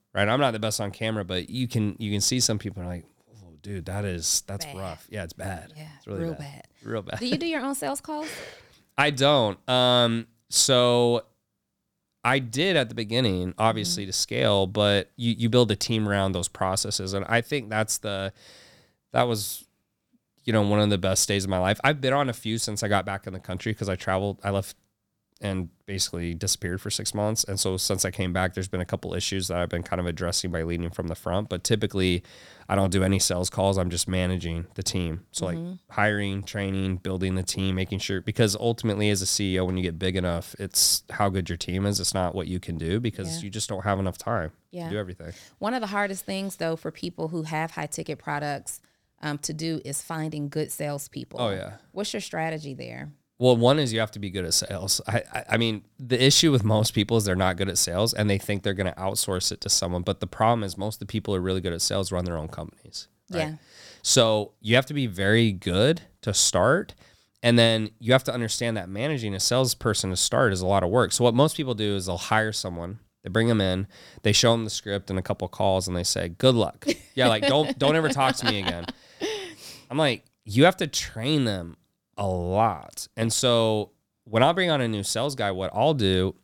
right? I'm not the best on camera, but you can you can see some people are like, oh, dude, that is that's bad. rough. Yeah, it's bad. Yeah, it's really real bad. bad. Real bad. Do you do your own sales calls? I don't. Um, so I did at the beginning, obviously, mm-hmm. to scale, but you, you build a team around those processes. And I think that's the, that was, you know, one of the best days of my life. I've been on a few since I got back in the country because I traveled, I left. And basically disappeared for six months, and so since I came back, there's been a couple issues that I've been kind of addressing by leading from the front. But typically, I don't do any sales calls; I'm just managing the team. So mm-hmm. like hiring, training, building the team, making sure because ultimately, as a CEO, when you get big enough, it's how good your team is. It's not what you can do because yeah. you just don't have enough time yeah. to do everything. One of the hardest things though for people who have high ticket products um, to do is finding good salespeople. Oh yeah, what's your strategy there? Well, one is you have to be good at sales. I, I, I mean, the issue with most people is they're not good at sales, and they think they're going to outsource it to someone. But the problem is most of the people who are really good at sales, run their own companies. Right? Yeah. So you have to be very good to start, and then you have to understand that managing a salesperson to start is a lot of work. So what most people do is they'll hire someone, they bring them in, they show them the script and a couple of calls, and they say, "Good luck." yeah, like don't don't ever talk to me again. I'm like, you have to train them. A lot. And so when I bring on a new sales guy, what I'll do